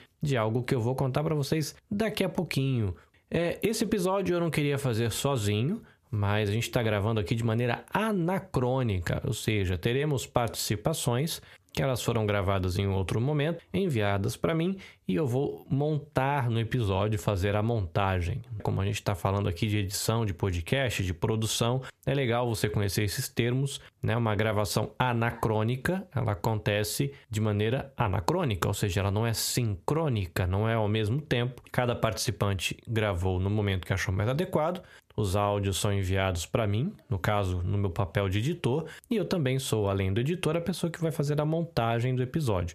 de algo que eu vou contar para vocês daqui a pouquinho. É, esse episódio eu não queria fazer sozinho, mas a gente está gravando aqui de maneira anacrônica, ou seja, teremos participações que elas foram gravadas em outro momento, enviadas para mim e eu vou montar no episódio, fazer a montagem. Como a gente está falando aqui de edição, de podcast, de produção, é legal você conhecer esses termos. Né, uma gravação anacrônica, ela acontece de maneira anacrônica, ou seja, ela não é sincrônica, não é ao mesmo tempo. Cada participante gravou no momento que achou mais adequado, os áudios são enviados para mim, no caso, no meu papel de editor, e eu também sou, além do editor, a pessoa que vai fazer a montagem do